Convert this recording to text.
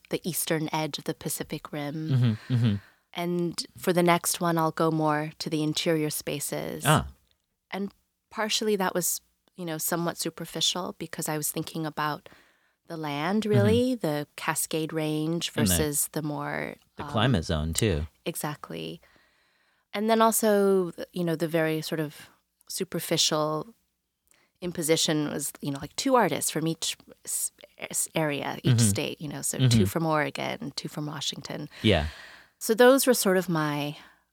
the eastern edge of the Pacific Rim. Mm-hmm. Mm-hmm and for the next one i'll go more to the interior spaces ah. and partially that was you know somewhat superficial because i was thinking about the land really mm-hmm. the cascade range versus the, the more the um, climate zone too exactly and then also you know the very sort of superficial imposition was you know like two artists from each area each mm-hmm. state you know so mm-hmm. two from oregon two from washington yeah so those were sort of my